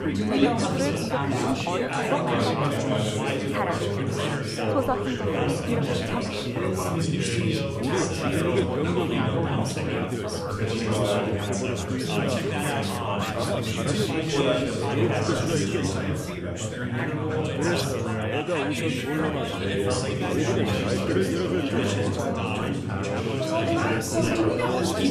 적의 토구를 공격하기는 어렵다고 판단하고 사람을 시켜서 소서 행장에게 이렇게 전하였다. 우리 중국의 병력으로 너희들을 단번에 쳐서 없애버릴 수도 있으나 차마 사람의 목숨을 모조리 죽일 수가 있겠느냐. 그래서 내가 우선 물러나서 너희들의 살길을 열어줄 것이니, 여러 장수들을 거느리고 나와서